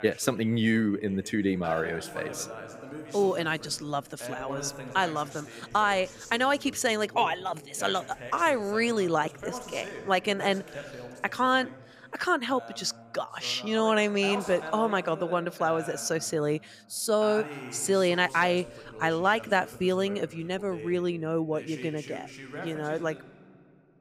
yeah something new in the 2d mario space oh and i just love the flowers i love them i i know i keep saying like oh i love this i love that. i really like this game like and and i can't i can't help but just gosh you know what i mean but oh my god the wonder flowers are so silly so silly and I i i like that feeling of you never really know what you're gonna get you know like